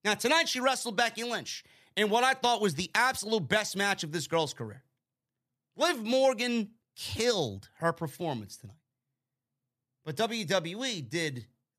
Now, tonight she wrestled Becky Lynch in what I thought was the absolute best match of this girl's career. Liv Morgan killed her performance tonight. But WWE did